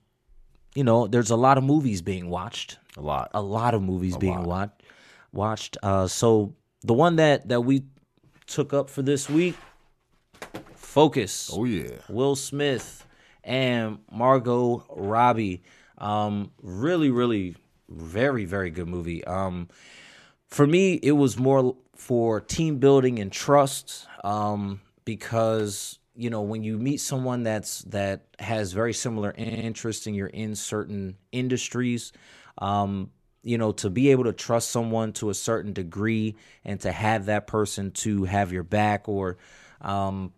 you know, there's a lot of movies being watched. A lot, a lot of movies a being watch, watched. Watched. Uh, so the one that that we took up for this week, Focus. Oh yeah, Will Smith and Margot Robbie. Um, really, really, very, very good movie. Um, for me, it was more for team building and trust um, because you know when you meet someone that's that has very similar interests and you're in certain industries um, you know to be able to trust someone to a certain degree and to have that person to have your back or um,